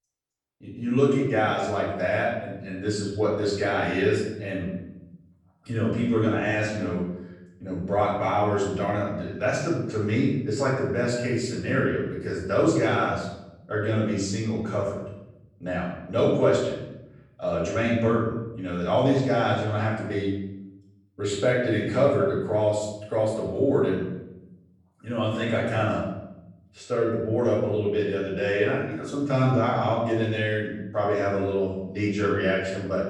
You look at guys like that, and, and this is what this guy is, and you know, people are gonna ask, you know, you know, Brock Bowers and Darnell, that's the to me, it's like the best case scenario because those guys are gonna be single covered now. No question. Uh Jermaine Burton, you know, all these guys are gonna have to be. Respected and covered across across the board. And, you know, I think I kind of stirred the board up a little bit the other day. And I, you know, sometimes I, I'll get in there and probably have a little knee-jerk reaction. But